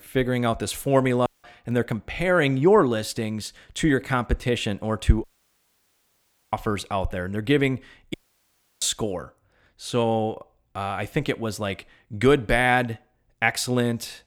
figuring out this formula, and they're comparing your listings to your competition or to offers out there. And they're giving score. So uh, I think it was like good, bad, excellent,